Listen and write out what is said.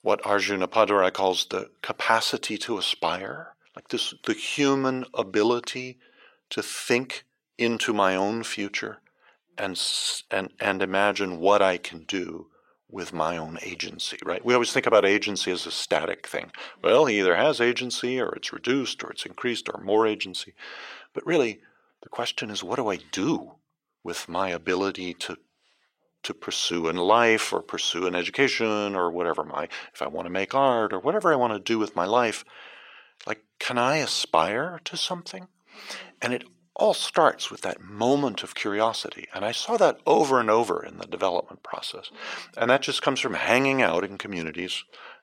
what arjuna padore calls the capacity to aspire like this the human ability to think into my own future and and and imagine what i can do with my own agency right we always think about agency as a static thing well he either has agency or it's reduced or it's increased or more agency but really the question is what do i do with my ability to to pursue in life, or pursue an education, or whatever my, if I wanna make art, or whatever I wanna do with my life, like, can I aspire to something? And it all starts with that moment of curiosity. And I saw that over and over in the development process. And that just comes from hanging out in communities,